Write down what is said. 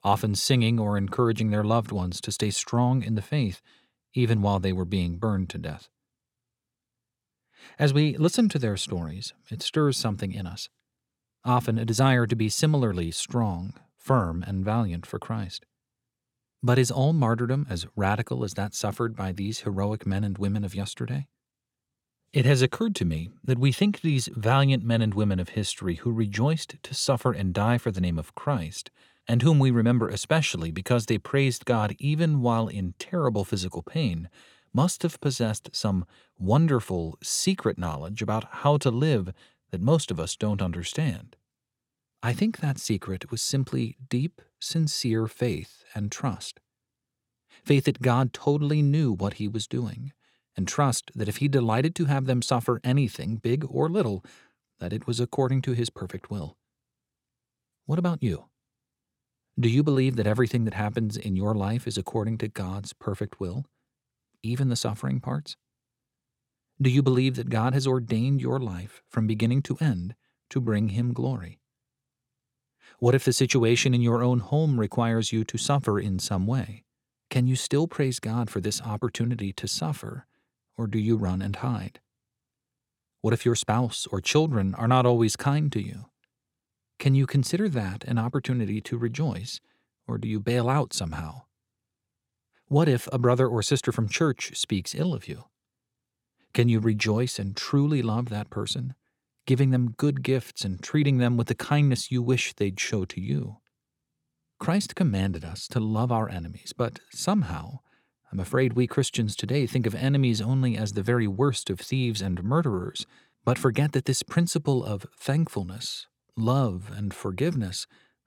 often singing or encouraging their loved ones to stay strong in the faith even while they were being burned to death. As we listen to their stories, it stirs something in us, often a desire to be similarly strong, firm, and valiant for Christ. But is all martyrdom as radical as that suffered by these heroic men and women of yesterday? It has occurred to me that we think these valiant men and women of history who rejoiced to suffer and die for the name of Christ and whom we remember especially because they praised God even while in terrible physical pain, must have possessed some wonderful, secret knowledge about how to live that most of us don't understand. I think that secret was simply deep, sincere faith and trust faith that God totally knew what He was doing, and trust that if He delighted to have them suffer anything, big or little, that it was according to His perfect will. What about you? Do you believe that everything that happens in your life is according to God's perfect will, even the suffering parts? Do you believe that God has ordained your life from beginning to end to bring Him glory? What if the situation in your own home requires you to suffer in some way? Can you still praise God for this opportunity to suffer, or do you run and hide? What if your spouse or children are not always kind to you? Can you consider that an opportunity to rejoice, or do you bail out somehow? What if a brother or sister from church speaks ill of you? Can you rejoice and truly love that person, giving them good gifts and treating them with the kindness you wish they'd show to you? Christ commanded us to love our enemies, but somehow, I'm afraid we Christians today think of enemies only as the very worst of thieves and murderers, but forget that this principle of thankfulness love and forgiveness